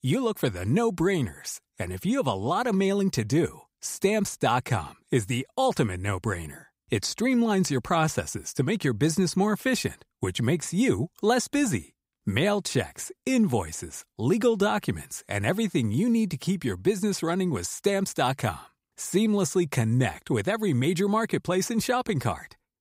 you look for the no brainers. And if you have a lot of mailing to do, Stamps.com is the ultimate no brainer. It streamlines your processes to make your business more efficient, which makes you less busy. Mail checks, invoices, legal documents, and everything you need to keep your business running with Stamps.com seamlessly connect with every major marketplace and shopping cart.